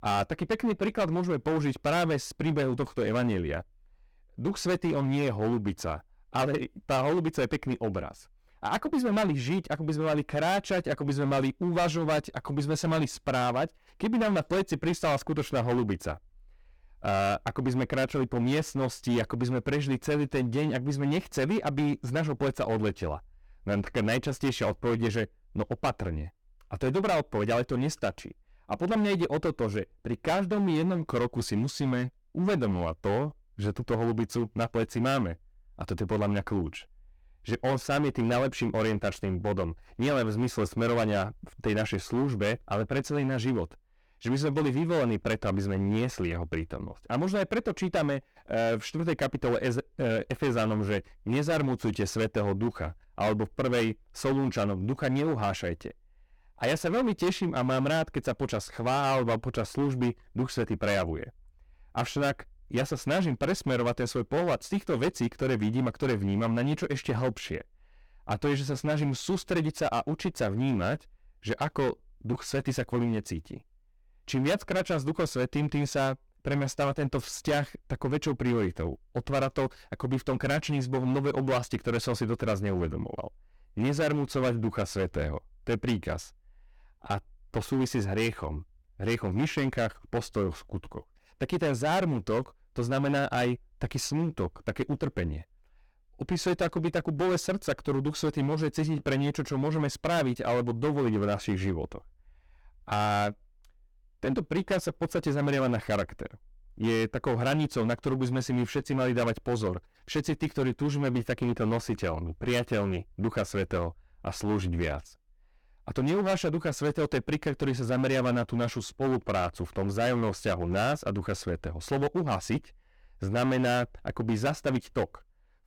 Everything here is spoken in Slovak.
A taký pekný príklad môžeme použiť práve z príbehu tohto Evanelia. Duch Svetý, on nie je holubica, ale tá holubica je pekný obraz. A ako by sme mali žiť, ako by sme mali kráčať, ako by sme mali uvažovať, ako by sme sa mali správať, keby nám na pleci pristala skutočná holubica? A ako by sme kráčali po miestnosti, ako by sme prežili celý ten deň, ak by sme nechceli, aby z nášho pleca odletela? Taká najčastejšia odpoveď je, že no opatrne. A to je dobrá odpoveď, ale to nestačí. A podľa mňa ide o toto, že pri každom jednom kroku si musíme uvedomovať to, že túto holubicu na pleci máme. A to je podľa mňa kľúč. Že on sám je tým najlepším orientačným bodom. Nie len v zmysle smerovania v tej našej službe, ale pre celý náš život. Že by sme boli vyvolení preto, aby sme niesli jeho prítomnosť. A možno aj preto čítame v 4. kapitole Efezánom, že nezarmúcujte svetého ducha, alebo v prvej Solunčanom, ducha neuhášajte. A ja sa veľmi teším a mám rád, keď sa počas chvál alebo počas služby duch svety prejavuje. Avšak ja sa snažím presmerovať ten svoj pohľad z týchto vecí, ktoré vidím a ktoré vnímam, na niečo ešte hlbšie. A to je, že sa snažím sústrediť sa a učiť sa vnímať, že ako Duch Svety sa kvôli mne cíti. Čím viac kráčam s Duchom Svetým, tým sa pre mňa stáva tento vzťah takou väčšou prioritou. Otvára to, ako by v tom kráčení s Bohom nové oblasti, ktoré som si doteraz neuvedomoval. Nezarmúcovať Ducha Svetého. To je príkaz. A to súvisí s hriechom. Hriechom v myšlienkach, postojoch, skutkoch. Taký ten zármutok, to znamená aj taký smútok, také utrpenie. Opisuje to akoby takú bole srdca, ktorú Duch Svätý môže cítiť pre niečo, čo môžeme správiť alebo dovoliť v našich životoch. A tento príkaz sa v podstate zameriava na charakter. Je takou hranicou, na ktorú by sme si my všetci mali dávať pozor. Všetci tí, ktorí túžime byť takýmito nositeľmi, priateľmi Ducha Svätého a slúžiť viac. A to neuháša Ducha Svätého, to je príklad, ktorý sa zameriava na tú našu spoluprácu v tom vzájomnom vzťahu nás a Ducha svetého. Slovo uhasiť znamená akoby zastaviť tok.